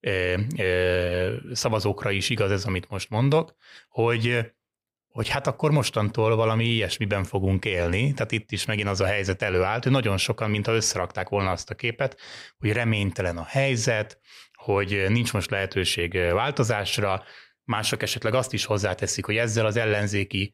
e, e, szavazókra is igaz ez, amit most mondok, hogy, hogy hát akkor mostantól valami ilyesmiben fogunk élni. Tehát itt is megint az a helyzet előállt, hogy nagyon sokan, mintha összerakták volna azt a képet, hogy reménytelen a helyzet, hogy nincs most lehetőség változásra, mások esetleg azt is hozzáteszik, hogy ezzel az ellenzéki